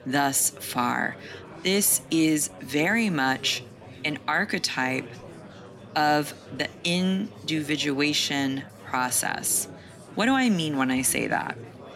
thus far. This is very much an archetype of the individuation process. What do I mean when I say that?